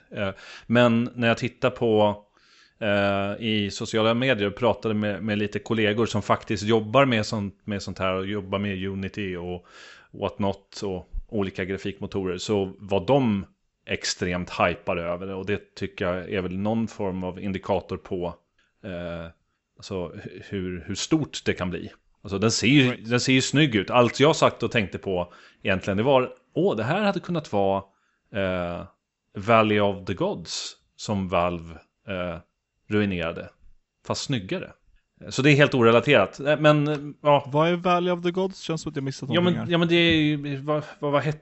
Eh, men när jag tittar på eh, i sociala medier och pratade med, med lite kollegor som faktiskt jobbar med sånt, med sånt här. Och jobbar med Unity och, och Whatnot och olika grafikmotorer. Så vad de... Extremt hajpar över det och det tycker jag är väl någon form av indikator på eh, alltså, hur, hur stort det kan bli Alltså den ser, ju, den ser ju snygg ut, allt jag sagt och tänkte på Egentligen det var, åh det här hade kunnat vara eh, Valley of the Gods Som Valve eh, Ruinerade Fast snyggare Så det är helt orelaterat, men ja Vad är Valley of the Gods? Känns som att jag missat ja, någonting Ja men det är ju, vad, vad, vad